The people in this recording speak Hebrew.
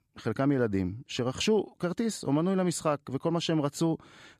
חלקם ילדים, שרכשו כרטיס אומנות למשחק, וכל מה שהם רצו